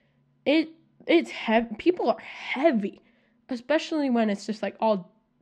it it's he- people are heavy especially when it's just like all